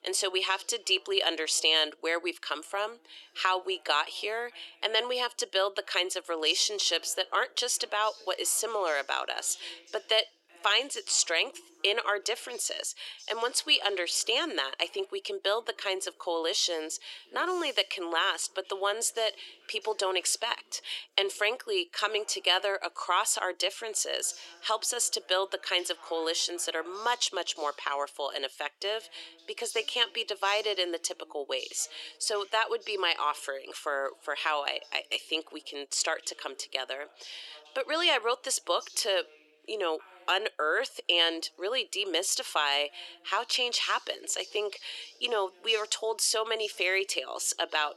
And so we have to deeply understand where we've come from, how we got here, and then we have to build the kinds of relationships that aren't just about what is similar about us but that finds its strength in our differences and once we understand that i think we can build the kinds of coalitions not only that can last but the ones that people don't expect and frankly coming together across our differences helps us to build the kinds of coalitions that are much much more powerful and effective because they can't be divided in the typical ways so that would be my offering for for how i i think we can start to come together but really I wrote this book to, you know, unearth and really demystify how change happens. I think, you know, we are told so many fairy tales about